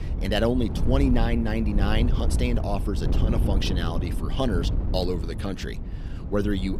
and at only $29.99, Huntstand offers a ton of functionality for hunters all over the country. Whether you